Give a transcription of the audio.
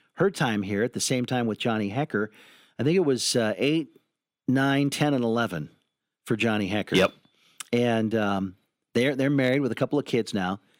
her time here, at the same time with Johnny Hecker. I think it was uh, 8, 9, 10, and 11 for Johnny Hecker. Yep. And um, they're, they're married with a couple of kids now.